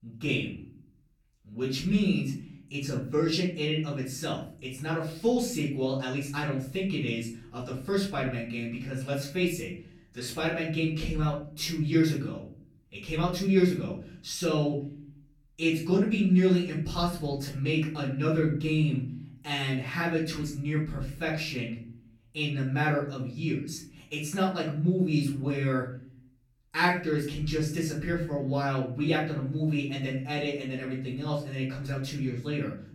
game which means it's a version in and of itself it's not a full sequel at least i don't think it is of the first spider-man game because let's face it the spider-man game came out two years ago it came out two years ago so it's going to be nearly impossible to make another game and have it to its near perfection in a matter of years it's not like movies where actors can just disappear for a while, react on a movie and then edit and then everything else and then it comes out 2 years later.